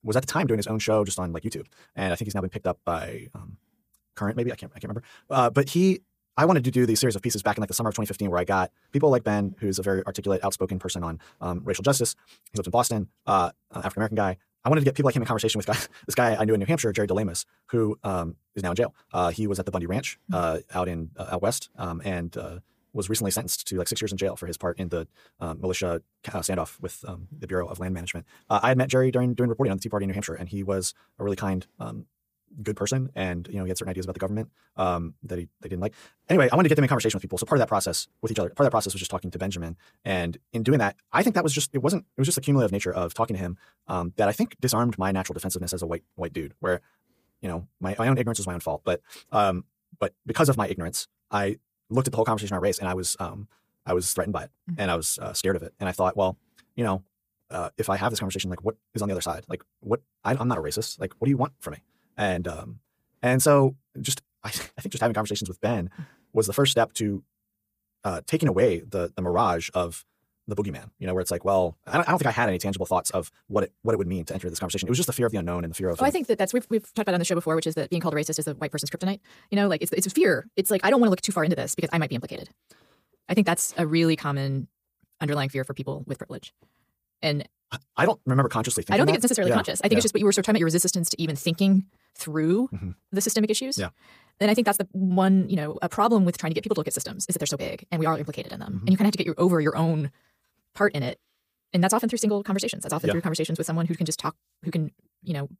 was at the time doing his own show just on like YouTube, and I think he's now been picked up by um, Current. Maybe I can't. I can't remember. Uh, but he, I wanted to do these series of pieces back in like the summer of 2015, where I got. People like Ben, who's a very articulate, outspoken person on um, racial justice. He lives in Boston. Uh, uh, African American guy. I wanted to get people. I came like in conversation with guys, This guy I knew in New Hampshire, Jerry Delamus, who um, is now in jail. Uh, he was at the Bundy Ranch uh, out in uh, out west um, and uh, was recently sentenced to like six years in jail for his part in the um, militia. Uh, standoff with um, the Bureau of Land Management. Uh, I had met Jerry during doing reporting on the Tea Party in New Hampshire and he was a really kind um, good person and you know he had certain ideas about the government um, that he they didn't like. Anyway, I wanted to get them in conversation with people. so part of that process with each other part of that process was just talking to Benjamin. and in doing that, I think that was just it wasn't it was just the cumulative nature of talking to him. Um, that I think disarmed my natural defensiveness as a white white dude. Where, you know, my my own ignorance is my own fault. But, um, but because of my ignorance, I looked at the whole conversation on our race, and I was um, I was threatened by it, mm-hmm. and I was uh, scared of it. And I thought, well, you know, uh, if I have this conversation, like, what is on the other side? Like, what? I, I'm not a racist. Like, what do you want from me? and um and so just i i think just having conversations with ben was the first step to uh taking away the the mirage of the boogeyman you know where it's like well i don't i don't think i had any tangible thoughts of what it what it would mean to enter into this conversation it was just the fear of the unknown and the fear of oh the, like, i think that that's we've we've talked about it on the show before which is that being called a racist is the white person's kryptonite you know, like it's a it's fear. It's like I don't want to look too far into this because I might be implicated. I think that's a really common underlying fear for people with privilege. And – I don't remember consciously thinking I don't that. think it's necessarily yeah. conscious. I think yeah. it's just what you were sort of talking about, your resistance to even thinking through mm-hmm. the systemic issues. Yeah. And I think that's the one, you know, a problem with trying to get people to look at systems is that they're so big, and we are implicated in them. Mm-hmm. And you kind of have to get your over your own part in it, and that's often through single conversations. That's often yeah. through conversations with someone who can just talk, who can, you know,